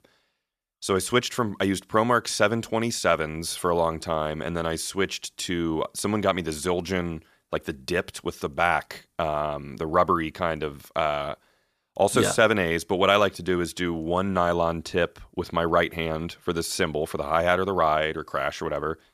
so I switched from I used ProMark seven twenty sevens for a long time and then I switched to someone got me the Zildjian like the dipped with the back um, the rubbery kind of uh also seven yeah. A's, but what I like to do is do one nylon tip with my right hand for the symbol for the hi hat or the ride or crash or whatever,